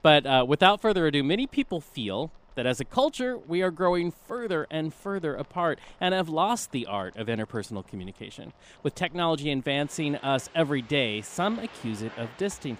but uh, without further ado many people feel that as a culture, we are growing further and further apart and have lost the art of interpersonal communication. With technology advancing us every day, some accuse it of